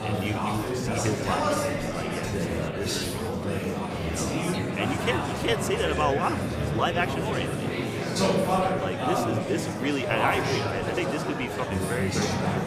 and you you see his life and it's just like yeah this is this is real you know and you can't you can't say that about a lot of movies live action or animated like this is this really and i agree I, I think this could be something very very special.